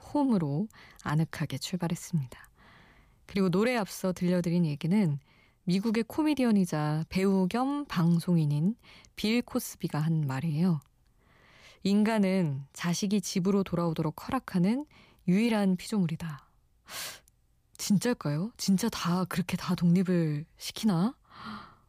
홈으로 아늑하게 출발했습니다. 그리고 노래 앞서 들려드린 얘기는 미국의 코미디언이자 배우 겸 방송인인 빌 코스비가 한 말이에요. 인간은 자식이 집으로 돌아오도록 허락하는 유일한 피조물이다. 진짜일까요? 진짜 다 그렇게 다 독립을 시키나?